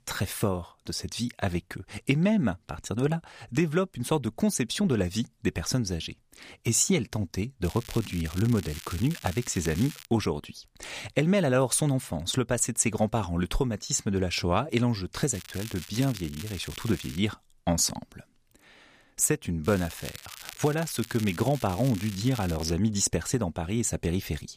très forts de cette vie avec eux. Et même, à partir de là, développe une sorte de conception de la vie des personnes âgées. Et si elle tentait de reproduire le modèle connu avec ses amis aujourd'hui? Elle mêle alors son enfance, le passé de ses grands-parents, le traumatisme de la Shoah et l'enjeu très actuel de bien vieillir et et surtout de vieillir ensemble. C'est une bonne affaire. Voilà ce que mes grands-parents ont dû dire à leurs amis dispersés dans Paris et sa périphérie.